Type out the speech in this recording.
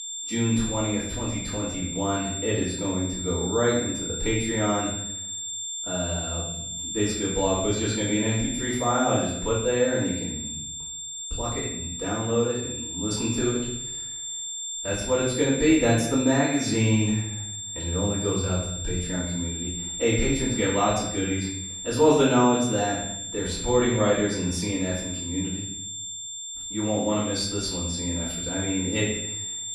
June twentieth, twenty twenty one. It is going to go right into the Patreon. Uh, basically, a blog post, it's just going to be an MP three file. I just put it there, and you can pluck it and download it and listen to it. That's what it's going to be. That's the magazine, and it only goes out to the Patreon community. Hey, patrons get lots of goodies as well as the knowledge that they're supporting writers in the CNF and community. You won't want to miss this one CNF. I mean it.